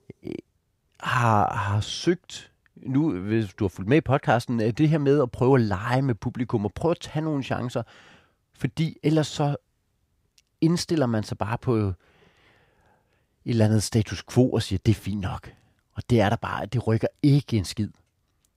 har, har søgt, nu hvis du har fulgt med i podcasten, er det her med at prøve at lege med publikum, og prøve at tage nogle chancer, fordi ellers så indstiller man sig bare på, et eller andet status quo og siger, at det er fint nok. Og det er der bare, at det rykker ikke en skid.